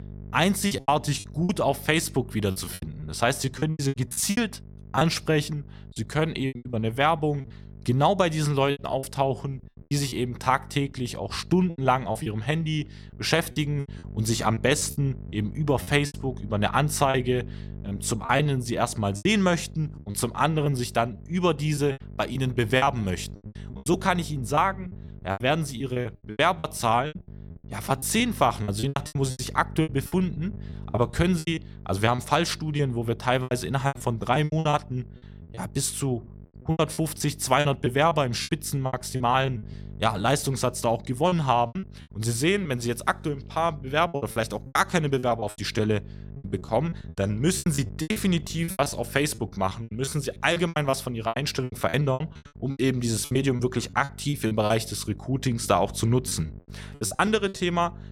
einzigartig gut auf Facebook wiederzufinden. Das heißt, Sie können diese gezielt ansprechen. Sie können eben über eine Werbung genau bei diesen Leuten auftauchen, die sich eben tagtäglich auch stundenlang auf ihrem Handy beschäftigen und sich am besten eben über Facebook über eine Anzeige zum einen sie erstmal sehen möchten und zum anderen sich dann über diese bei ihnen bewerben möchten. Und so kann ich Ihnen sagen, ja, werden Sie Ihre Bewerberzahlen ja, verzehnfachen, also je nachdem, wo Sie sich aktuell befinden, aber können Sie, also wir haben Fallstudien, wo wir teilweise innerhalb von drei Monaten ja, bis zu 150, 200 Bewerber im spitzen, maximalen ja, Leistungssatz da auch gewonnen haben. Und Sie sehen, wenn Sie jetzt aktuell ein paar Bewerber oder vielleicht auch gar keine Bewerber auf die Stelle bekommen, dann müssen sie definitiv was auf Facebook machen und müssen sie allgemein was von ihrer Einstellung verändern, um eben dieses Medium wirklich aktiv im Bereich des Recruitings da auch zu nutzen. Das andere Thema